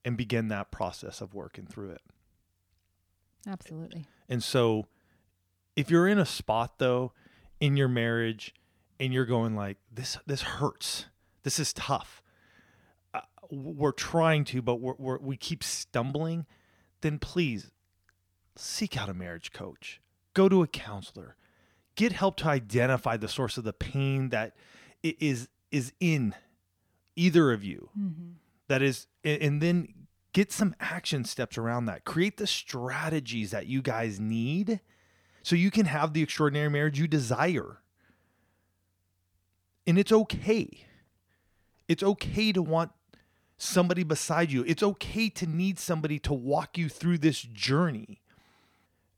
and begin that process of working through it. Absolutely. And so if you're in a spot, though, in your marriage, and you're going like this this hurts this is tough uh, we're trying to but we're, we're we keep stumbling then please seek out a marriage coach go to a counselor get help to identify the source of the pain that is is in either of you mm-hmm. that is and then get some action steps around that create the strategies that you guys need so you can have the extraordinary marriage you desire and it's okay. It's okay to want somebody beside you. It's okay to need somebody to walk you through this journey.